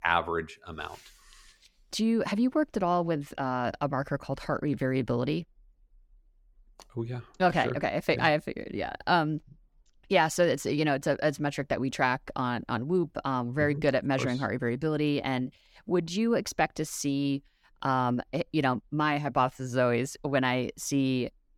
average amount do you have you worked at all with uh, a marker called heart rate variability oh yeah okay sure. okay I, yeah. I figured yeah um yeah, so it's you know it's a, it's a metric that we track on on Whoop. Um, very mm-hmm, good at measuring heart rate variability. And would you expect to see? Um, you know, my hypothesis is always when I see